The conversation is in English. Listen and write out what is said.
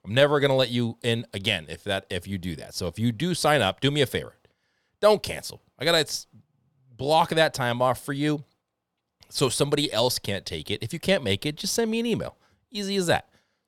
i'm never going to let you in again if that if you do that so if you do sign up do me a favor don't cancel I got to block that time off for you. So, if somebody else can't take it, if you can't make it, just send me an email. Easy as that.